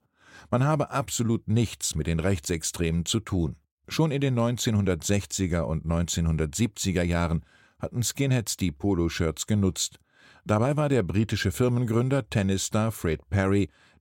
Man habe absolut nichts mit den Rechtsextremen zu tun. Schon in den 1960er und 1970er Jahren hatten Skinheads die Poloshirts genutzt, Dabei war der britische Firmengründer Tennisstar Fred Perry,